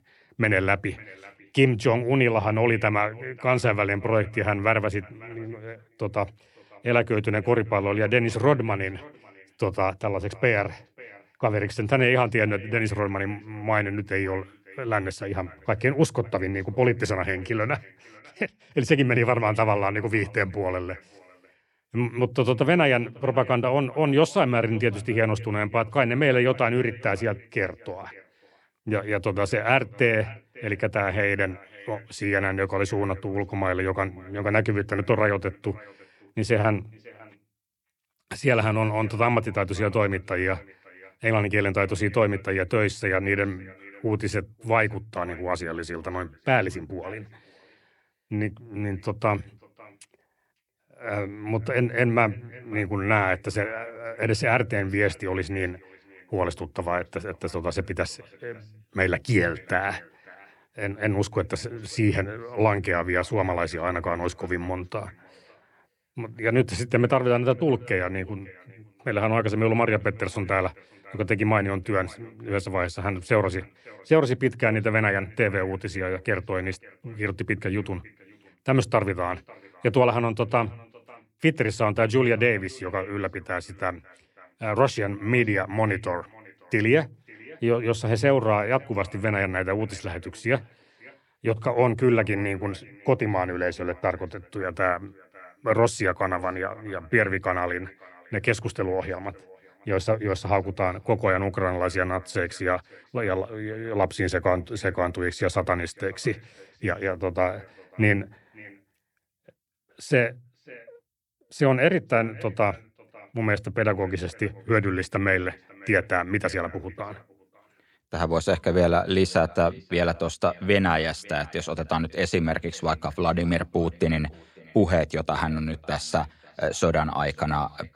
mene läpi. Kim Jong-unillahan oli tämä kansainvälinen projekti. Hän värväsi niin, tota, eläköityneen ja Dennis Rodmanin tota, tällaiseksi PR-kaveriksi. Sen. Hän ei ihan tiennyt, että Dennis Rodmanin maine nyt ei ole lännessä ihan kaikkein uskottavin niin kuin poliittisena henkilönä. eli sekin meni varmaan tavallaan niin kuin viihteen puolelle. Mutta tuota, Venäjän propaganda on, on jossain määrin tietysti hienostuneempaa, että kai ne meille jotain yrittää sieltä kertoa. Ja, ja tuota, se RT, eli tämä heidän no, CNN, joka oli suunnattu ulkomaille, jonka joka näkyvyyttä nyt on rajoitettu, niin sehän, siellähän on, on tuota ammattitaitoisia toimittajia, englanninkielen taitoisia toimittajia töissä, ja niiden uutiset vaikuttavat niin asiallisilta noin päälisin puolin. Ni, niin tota. Ähm, mutta en, en mä niin kuin näe, että se, edes se RT-viesti olisi niin huolestuttava, että, että se, se, se pitäisi meillä kieltää. En, en usko, että siihen lankeavia suomalaisia ainakaan olisi kovin montaa. Ja nyt sitten me tarvitaan näitä tulkkeja. Niin kuin, meillähän on aikaisemmin ollut Maria Pettersson täällä, joka teki mainion työn yössä vaiheessa. Hän seurasi, seurasi pitkään niitä Venäjän TV-uutisia ja kertoi niistä, kirjoitti pitkän jutun. Tämmöistä tarvitaan. Ja tuollahan on tota, Twitterissä on tämä Julia Davis, joka ylläpitää sitä Russian Media Monitor-tiliä, jossa he seuraa jatkuvasti Venäjän näitä uutislähetyksiä, jotka on kylläkin niin kuin kotimaan yleisölle tarkoitettuja, tämä Rossia-kanavan ja, ja ne keskusteluohjelmat, joissa, joissa haukutaan koko ajan ukrainalaisia natseiksi ja, lapsiin sekaantujiksi ja satanisteiksi. Ja, ja tota, niin se se on erittäin tota, mun mielestä pedagogisesti hyödyllistä meille tietää, mitä siellä puhutaan. Tähän voisi ehkä vielä lisätä vielä tuosta Venäjästä, että jos otetaan nyt esimerkiksi vaikka Vladimir Putinin puheet, jota hän on nyt tässä sodan aikana